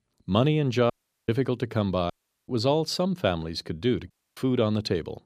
Money and jobs difficult to come by, it was all some families could do to food on the table.